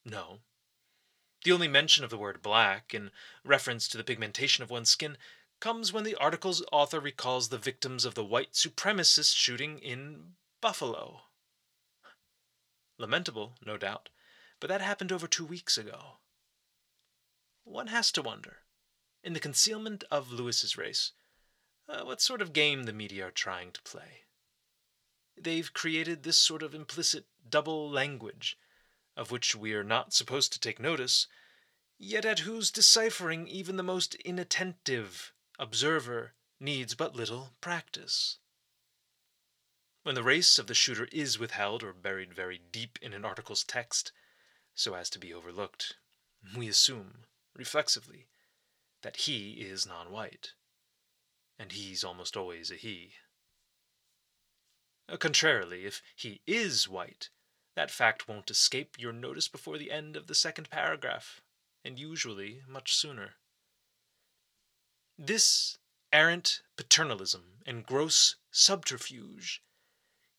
No. The only mention of the word black in reference to the pigmentation of one's skin comes when the article's author recalls the victims of the white supremacist shooting in Buffalo. Lamentable, no doubt, but that happened over two weeks ago. One has to wonder, in the concealment of Lewis's race, uh, what sort of game the media are trying to play. They've created this sort of implicit double language, of which we're not supposed to take notice, yet at whose deciphering even the most inattentive observer needs but little practice. When the race of the shooter is withheld or buried very deep in an article's text, so as to be overlooked, we assume, reflexively, that he is non-white, and he's almost always a he. Contrarily, if he is white, that fact won't escape your notice before the end of the second paragraph, and usually much sooner. This errant paternalism and gross subterfuge